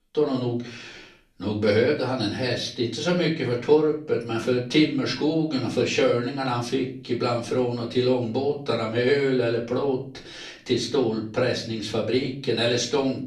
och nog, nog behövde han en häst. Inte så mycket för torpet, men för timmerskogen och för körningarna han fick ibland från och till långbåtarna med öl eller plåt till stålpressningsfabriken eller